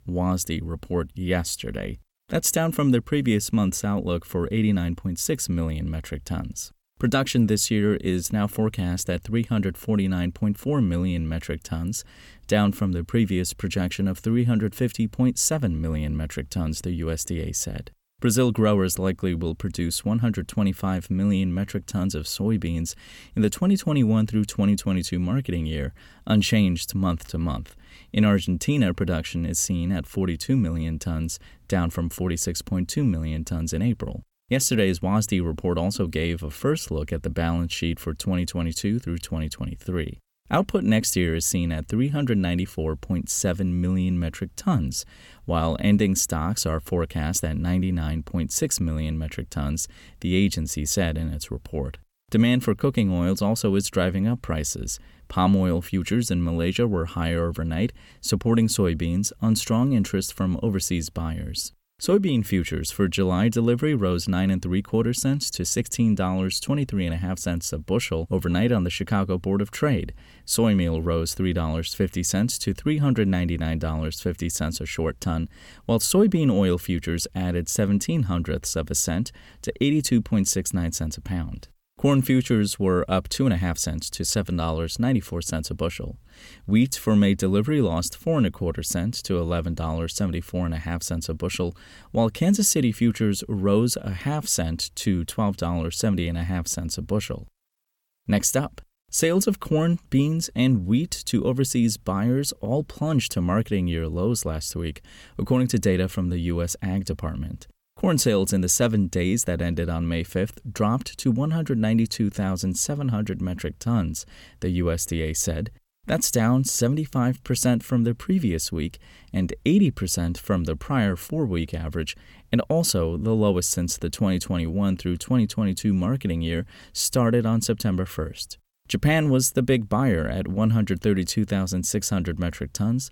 WASDE report yesterday. That's down from the previous month's outlook for 89.6 million metric tons. Production this year is now forecast at 349.4 million metric tons, down from the previous projection of 350.7 million metric tons the USDA said. Brazil growers likely will produce 125 million metric tons of soybeans in the 2021 through 2022 marketing year, unchanged month to month. In Argentina, production is seen at 42 million tons, down from 46.2 million tons in April. Yesterday's WASDI report also gave a first look at the balance sheet for 2022 through 2023. Output next year is seen at three hundred ninety four point seven million metric tons, while ending stocks are forecast at ninety nine point six million metric tons, the agency said in its report. Demand for cooking oils also is driving up prices. Palm oil futures in Malaysia were higher overnight, supporting soybeans, on strong interest from overseas buyers. Soybean futures for July delivery rose nine and three quarter cents to sixteen dollars twenty three and a half cents a bushel overnight on the Chicago Board of Trade. Soymeal rose three dollars fifty cents to three hundred ninety nine dollars fifty cents a short ton, while soybean oil futures added seventeen hundredths of a cent to eighty two point six nine cents a pound. Corn futures were up two and a half cents to seven dollars ninety-four cents a bushel. Wheat for May delivery lost four and a cents to eleven dollars 74 a bushel, while Kansas City futures rose a half cent to twelve dollars seventy and a half cents a bushel. Next up, sales of corn, beans, and wheat to overseas buyers all plunged to marketing year lows last week, according to data from the U.S. Ag Department. Corn sales in the seven days that ended on May 5th dropped to 192,700 metric tons, the USDA said. That's down 75% from the previous week and 80% from the prior four week average, and also the lowest since the 2021 through 2022 marketing year started on September 1st. Japan was the big buyer, at one hundred thirty two thousand six hundred metric tons,